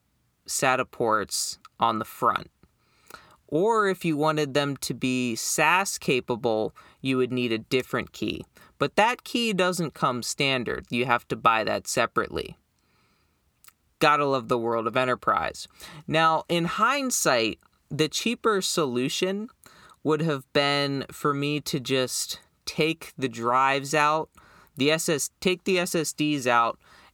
SATA ports on the front or if you wanted them to be sas capable you would need a different key but that key doesn't come standard you have to buy that separately gotta love the world of enterprise now in hindsight the cheaper solution would have been for me to just take the drives out the ss take the ssds out